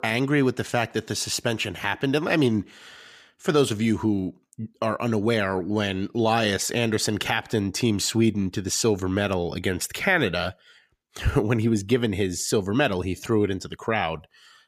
angry with the fact that the suspension happened. And, I mean, for those of you who are unaware, when Elias Anderson captained Team Sweden to the silver medal against Canada, when he was given his silver medal, he threw it into the crowd.